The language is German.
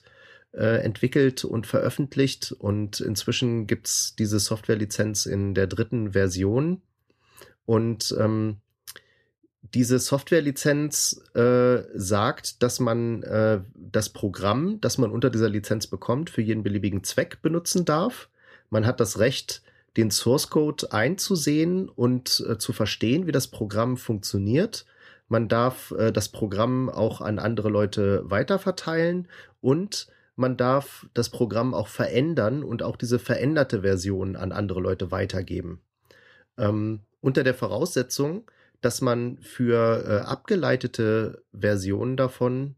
entwickelt und veröffentlicht. Und inzwischen gibt es diese Softwarelizenz in der dritten Version. Und ähm, diese Softwarelizenz äh, sagt, dass man äh, das Programm, das man unter dieser Lizenz bekommt, für jeden beliebigen Zweck benutzen darf. Man hat das Recht, den Source-Code einzusehen und äh, zu verstehen, wie das Programm funktioniert. Man darf äh, das Programm auch an andere Leute weiterverteilen und man darf das Programm auch verändern und auch diese veränderte Version an andere Leute weitergeben. Ähm, unter der Voraussetzung. Dass man für äh, abgeleitete Versionen davon